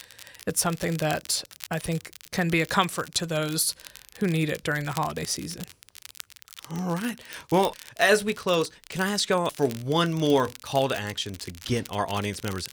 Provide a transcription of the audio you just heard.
it's something that I think. Can be a comfort to those who need it during the holiday season. All right. Well, as we close, can I ask y'all for one more call to action to get our audience members